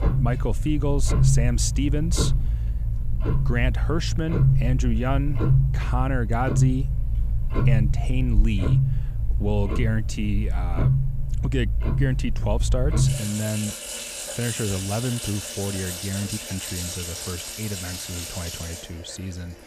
Michael Feigles, Sam Stevens. Grant Hirschman, Andrew Young, Connor Godsey, and Tane Lee will guarantee uh, will get guaranteed twelve starts, and then finishers eleven through forty are guaranteed entry into the first eight events of the 2022 season.